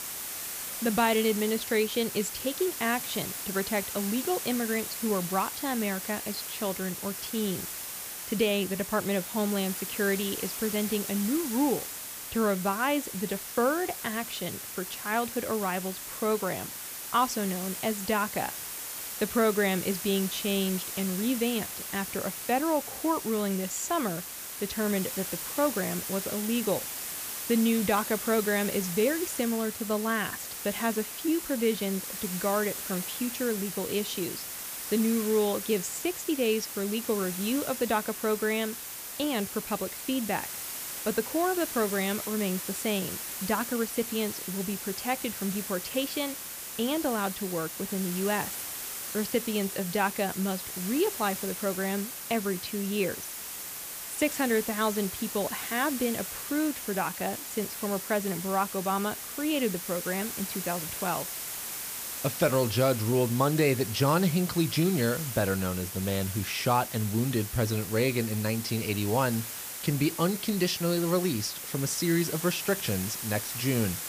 the biden administration is taking action to protect illegal immigrants who were brought to america as children or teens. Today, the Department of Homeland Security is presenting a new rule to revise the Deferred Action for Childhood Arrivals program, also known as DACA. The program is being changed and revamped after a federal court ruling this summer determined that the program was illegal. The new DACA program is very similar to the last, but has a few provisions to guard it from future legal issues. The new rule gives 60 days for legal review of the DACA program and for public feedback. But the core of the program remains the same DACA recipients will be protected from deportation and allowed to work within the U.S. Recipients of DACA must reapply for the program every two years. 600,000 people have been approved for DACA since former President Barack Obama created the program in 2012. A federal judge ruled Monday that John Hinckley Jr., better known as the man who shot and wounded President Reagan in 1981, can be unconditionally released from a series of restrictions next June.